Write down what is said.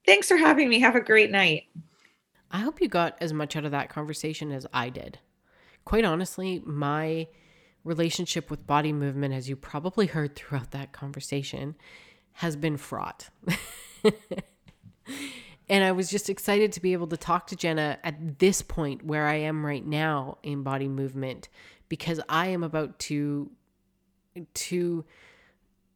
Thanks for having me. Have a great night. I hope you got as much out of that conversation as I did. Quite honestly, my relationship with body movement, as you probably heard throughout that conversation, has been fraught. and i was just excited to be able to talk to jenna at this point where i am right now in body movement because i am about to to